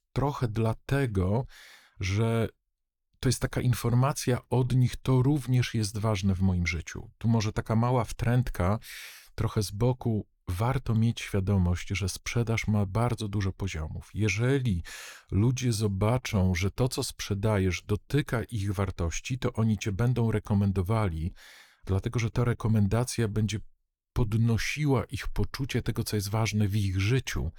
trochę dlatego, że to jest taka informacja od nich, to również jest ważne w moim życiu. Tu może taka mała wtrętka trochę z boku. Warto mieć świadomość, że sprzedaż ma bardzo dużo poziomów. Jeżeli ludzie zobaczą, że to, co sprzedajesz, dotyka ich wartości, to oni cię będą rekomendowali, dlatego że ta rekomendacja będzie podnosiła ich poczucie tego, co jest ważne w ich życiu.